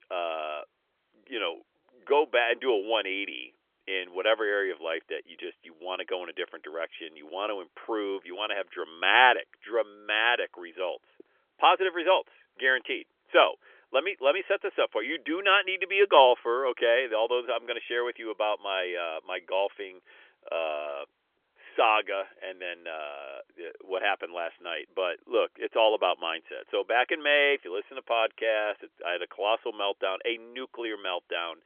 you know, go back and do a 180 in whatever area of life that you just you want to go in a different direction. You want to improve. You want to have dramatic, dramatic results, positive results, guaranteed. So let me let me set this up for you. You Do not need to be a golfer, okay? All those I'm going to share with you about my uh my golfing. uh Saga, and then uh, what happened last night. But look, it's all about mindset. So back in May, if you listen to podcasts, it, I had a colossal meltdown, a nuclear meltdown,